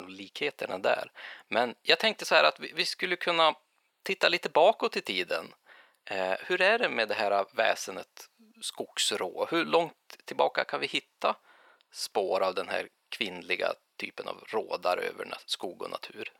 och likheterna där, men jag tänkte så här, att vi, vi skulle kunna titta lite bakåt i tiden. Eh, hur är det med det här väsenet skogsrå? Hur långt tillbaka kan vi hitta spår av den här kvinnliga typen av rådare över skog och natur?